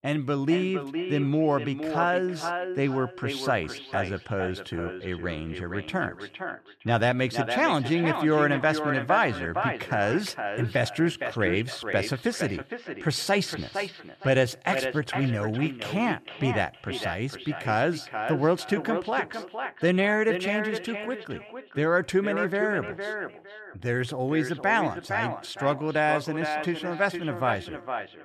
and believed them more because they were precise as opposed to a range of returns now that makes it challenging if you're an investment advisor because investors crave specificity preciseness but as experts we know we can't be that precise because the world's too complex the narrative changes too quickly there are too many variables there's always a balance i struggled as an institutional investment advisor